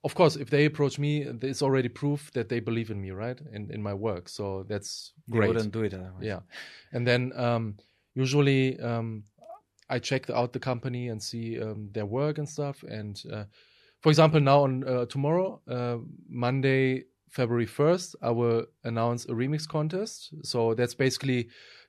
of course, if they approach me it's already proof that they believe in me right and in, in my work, so that's' they great. Wouldn't do it otherwise. yeah and then um usually um I check out the company and see um, their work and stuff and uh, for example, now on uh, tomorrow, uh, Monday, February first, I will announce a remix contest. So that's basically,